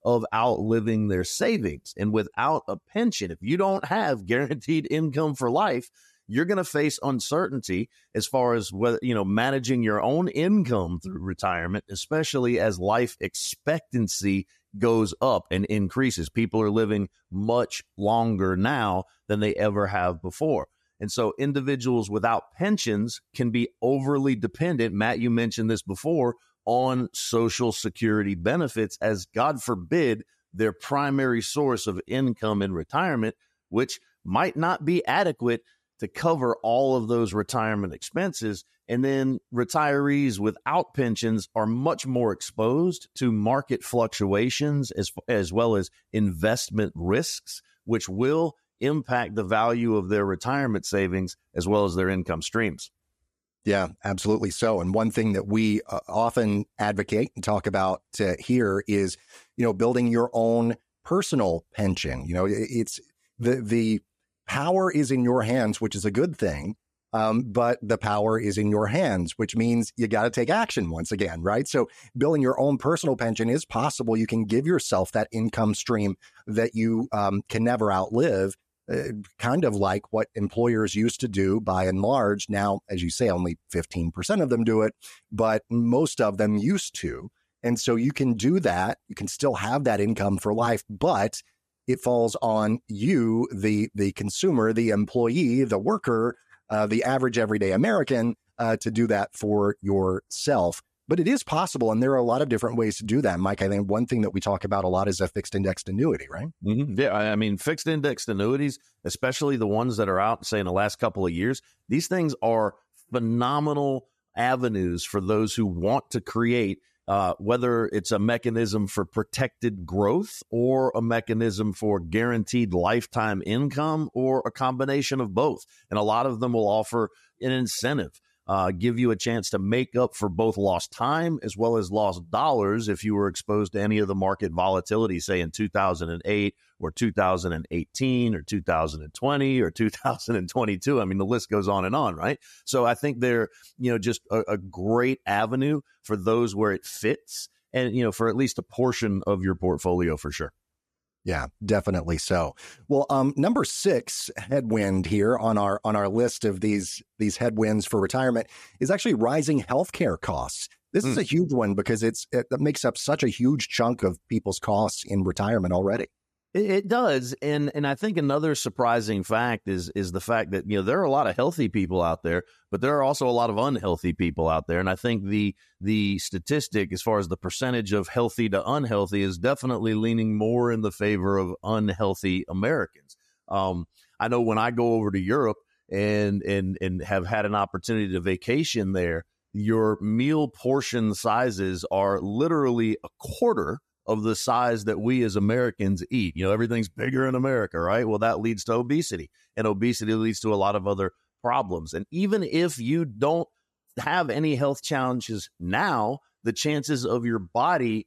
Of outliving their savings and without a pension, if you don't have guaranteed income for life, you're going to face uncertainty as far as you know managing your own income through retirement, especially as life expectancy goes up and increases. People are living much longer now than they ever have before, and so individuals without pensions can be overly dependent. Matt, you mentioned this before. On social security benefits, as God forbid, their primary source of income in retirement, which might not be adequate to cover all of those retirement expenses. And then retirees without pensions are much more exposed to market fluctuations as, as well as investment risks, which will impact the value of their retirement savings as well as their income streams. Yeah, absolutely. So, and one thing that we uh, often advocate and talk about uh, here is, you know, building your own personal pension. You know, it, it's the the power is in your hands, which is a good thing. Um, but the power is in your hands, which means you got to take action once again, right? So, building your own personal pension is possible. You can give yourself that income stream that you um, can never outlive. Uh, kind of like what employers used to do by and large. Now as you say only 15% of them do it, but most of them used to and so you can do that you can still have that income for life but it falls on you the the consumer, the employee, the worker, uh, the average everyday American uh, to do that for yourself. But it is possible, and there are a lot of different ways to do that. Mike, I think one thing that we talk about a lot is a fixed indexed annuity, right? Mm-hmm. Yeah, I mean, fixed indexed annuities, especially the ones that are out, say, in the last couple of years, these things are phenomenal avenues for those who want to create, uh, whether it's a mechanism for protected growth or a mechanism for guaranteed lifetime income or a combination of both. And a lot of them will offer an incentive. Uh, give you a chance to make up for both lost time as well as lost dollars. If you were exposed to any of the market volatility, say in 2008 or 2018 or 2020 or 2022. I mean, the list goes on and on, right? So I think they're, you know, just a a great avenue for those where it fits and, you know, for at least a portion of your portfolio for sure. Yeah, definitely so. Well, um, number six headwind here on our on our list of these these headwinds for retirement is actually rising healthcare costs. This mm. is a huge one because it's it makes up such a huge chunk of people's costs in retirement already. It does and and I think another surprising fact is is the fact that you know there are a lot of healthy people out there, but there are also a lot of unhealthy people out there, and I think the the statistic as far as the percentage of healthy to unhealthy is definitely leaning more in the favor of unhealthy Americans. Um, I know when I go over to Europe and and and have had an opportunity to vacation there, your meal portion sizes are literally a quarter of the size that we as americans eat you know everything's bigger in america right well that leads to obesity and obesity leads to a lot of other problems and even if you don't have any health challenges now the chances of your body